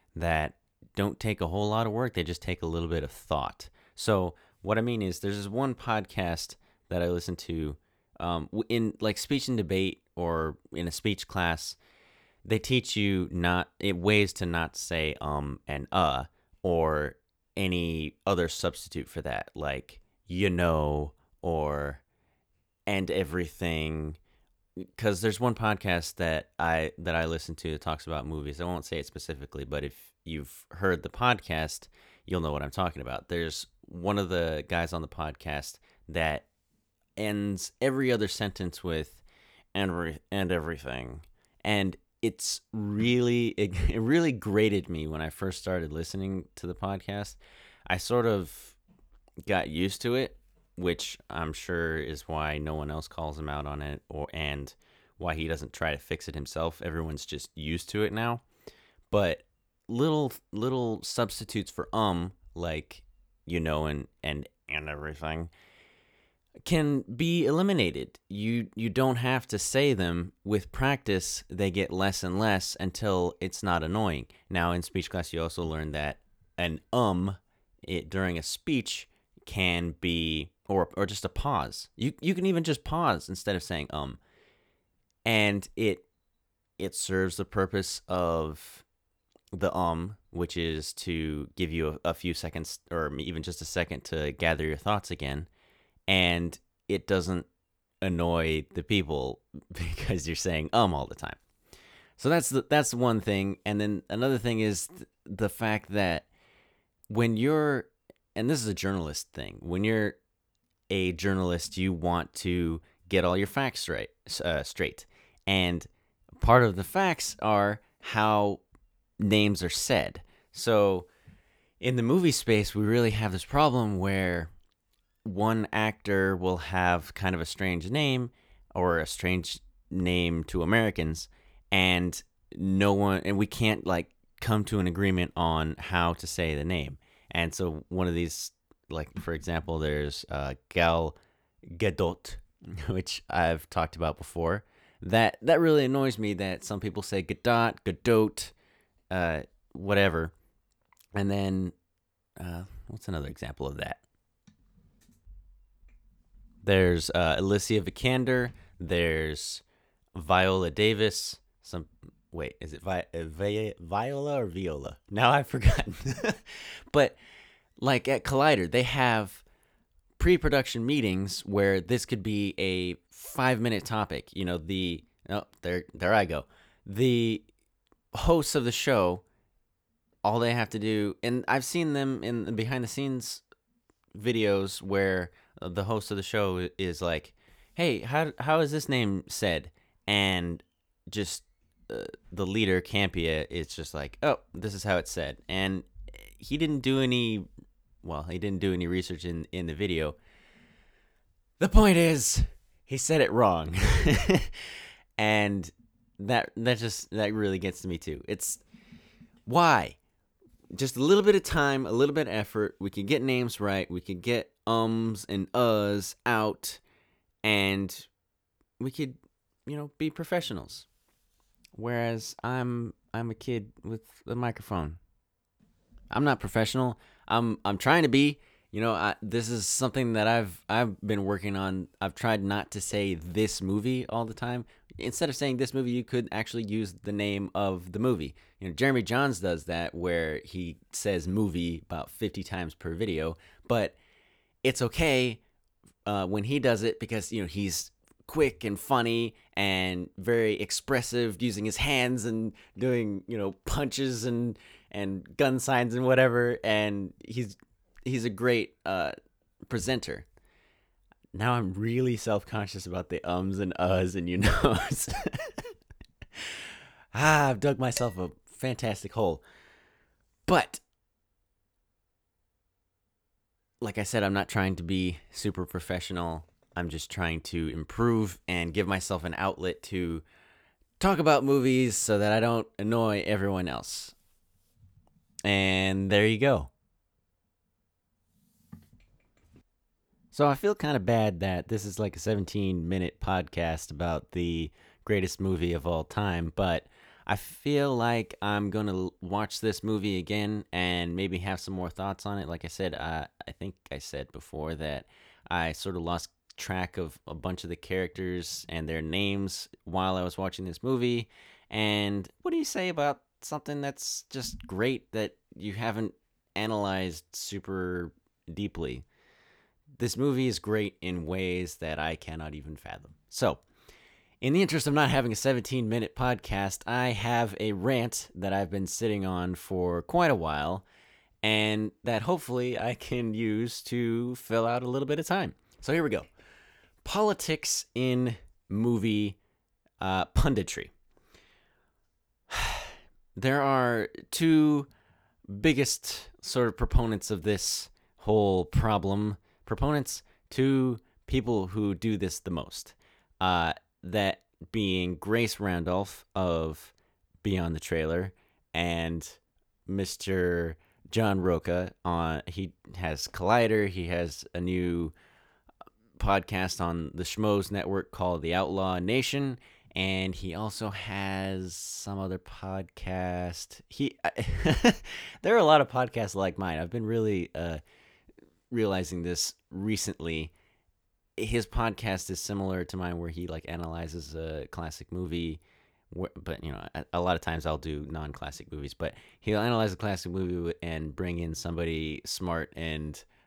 That don't take a whole lot of work; they just take a little bit of thought. So, what I mean is, there's this one podcast that I listen to um, in like speech and debate, or in a speech class. They teach you not it, ways to not say um and uh or any other substitute for that like you know or and everything cuz there's one podcast that i that i listen to that talks about movies i won't say it specifically but if you've heard the podcast you'll know what i'm talking about there's one of the guys on the podcast that ends every other sentence with and re- and everything and it's really it, it really grated me when i first started listening to the podcast i sort of got used to it which i'm sure is why no one else calls him out on it or and why he doesn't try to fix it himself everyone's just used to it now but little little substitutes for um like you know and and and everything can be eliminated. You you don't have to say them. With practice, they get less and less until it's not annoying. Now in speech class you also learn that an um it, during a speech can be or or just a pause. You you can even just pause instead of saying um. And it it serves the purpose of the um, which is to give you a, a few seconds or even just a second to gather your thoughts again and it doesn't annoy the people because you're saying um all the time. So that's the, that's the one thing and then another thing is th- the fact that when you're and this is a journalist thing, when you're a journalist you want to get all your facts right uh, straight. And part of the facts are how names are said. So in the movie space we really have this problem where one actor will have kind of a strange name or a strange name to Americans and no one and we can't like come to an agreement on how to say the name. And so one of these like for example there's uh gal gadot which I've talked about before. That that really annoys me that some people say gadot, gadot, uh whatever. And then uh what's another example of that? There's uh, Alicia Vikander. There's Viola Davis. Some wait—is it Vi-, Vi Viola or Viola? Now I've forgotten. but like at Collider, they have pre-production meetings where this could be a five-minute topic. You know the oh there there I go. The hosts of the show, all they have to do, and I've seen them in the behind-the-scenes videos where. The host of the show is like, "Hey, how how is this name said?" And just uh, the leader Campia is just like, "Oh, this is how it's said." And he didn't do any, well, he didn't do any research in in the video. The point is, he said it wrong, and that that just that really gets to me too. It's why just a little bit of time a little bit of effort we could get names right we could get ums and uhs out and we could you know be professionals whereas i'm i'm a kid with a microphone i'm not professional i'm i'm trying to be you know I, this is something that i've i've been working on i've tried not to say this movie all the time Instead of saying this movie, you could actually use the name of the movie. You know, Jeremy Johns does that where he says movie about 50 times per video, but it's okay uh, when he does it because you know, he's quick and funny and very expressive using his hands and doing you know, punches and, and gun signs and whatever, and he's, he's a great uh, presenter. Now I'm really self conscious about the ums and uhs and you know. ah, I've dug myself a fantastic hole. But, like I said, I'm not trying to be super professional. I'm just trying to improve and give myself an outlet to talk about movies so that I don't annoy everyone else. And there you go. So, I feel kind of bad that this is like a 17 minute podcast about the greatest movie of all time, but I feel like I'm going to watch this movie again and maybe have some more thoughts on it. Like I said, I, I think I said before that I sort of lost track of a bunch of the characters and their names while I was watching this movie. And what do you say about something that's just great that you haven't analyzed super deeply? This movie is great in ways that I cannot even fathom. So, in the interest of not having a 17 minute podcast, I have a rant that I've been sitting on for quite a while and that hopefully I can use to fill out a little bit of time. So, here we go Politics in Movie uh, Punditry. there are two biggest sort of proponents of this whole problem proponents to people who do this the most uh that being Grace Randolph of Beyond the Trailer and Mr. John Roca on he has Collider he has a new podcast on the Schmoe's network called The Outlaw Nation and he also has some other podcast he I, there are a lot of podcasts like mine i've been really uh Realizing this recently, his podcast is similar to mine, where he like analyzes a classic movie, but you know, a lot of times I'll do non-classic movies. But he'll analyze a classic movie and bring in somebody smart and